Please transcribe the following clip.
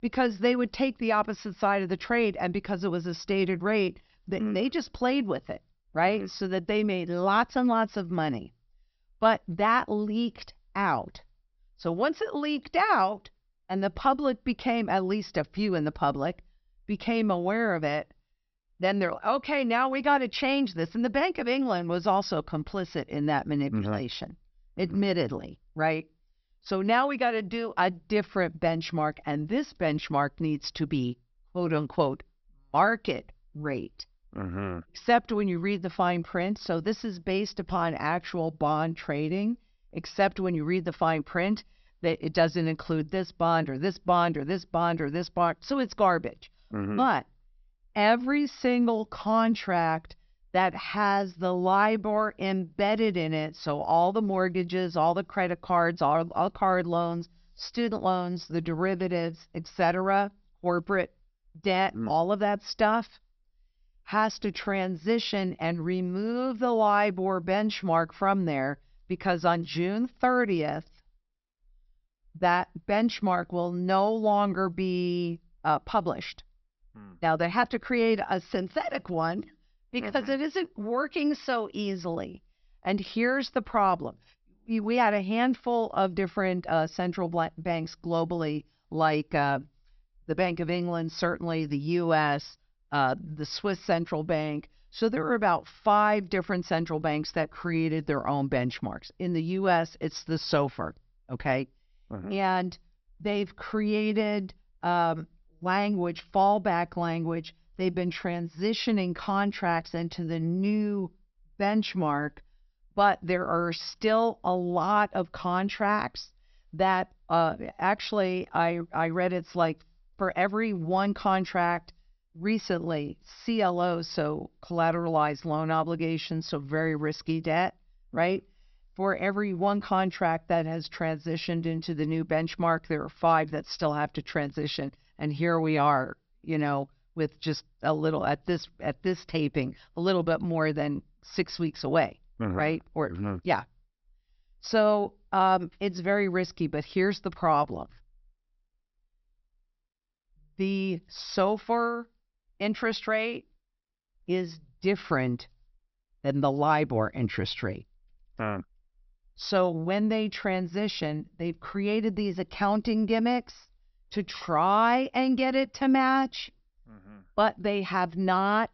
because they would take the opposite side of the trade, and because it was a stated rate, they, mm. they just played with it, right? Mm. So that they made lots and lots of money, but that leaked out. So, once it leaked out and the public became, at least a few in the public, became aware of it, then they're okay. Now we got to change this. And the Bank of England was also complicit in that manipulation, mm-hmm. admittedly, right? So, now we got to do a different benchmark. And this benchmark needs to be quote unquote market rate, mm-hmm. except when you read the fine print. So, this is based upon actual bond trading except when you read the fine print that it doesn't include this bond or this bond or this bond or this bond so it's garbage mm-hmm. but every single contract that has the libor embedded in it so all the mortgages all the credit cards all, all card loans student loans the derivatives etc corporate debt mm-hmm. all of that stuff has to transition and remove the libor benchmark from there because on June 30th, that benchmark will no longer be uh, published. Hmm. Now, they have to create a synthetic one because okay. it isn't working so easily. And here's the problem we had a handful of different uh, central bl- banks globally, like uh, the Bank of England, certainly the US, uh, the Swiss Central Bank. So there are about five different central banks that created their own benchmarks. In the US, it's the SOFR, okay? Uh-huh. And they've created um, language, fallback language. They've been transitioning contracts into the new benchmark, but there are still a lot of contracts that, uh, actually, I, I read it's like for every one contract recently CLO so collateralized loan obligations, so very risky debt, right? For every one contract that has transitioned into the new benchmark, there are five that still have to transition. And here we are, you know, with just a little at this at this taping, a little bit more than six weeks away. Mm-hmm. Right? Or yeah. So um, it's very risky, but here's the problem. The so interest rate is different than the libor interest rate mm. so when they transition they've created these accounting gimmicks to try and get it to match mm-hmm. but they have not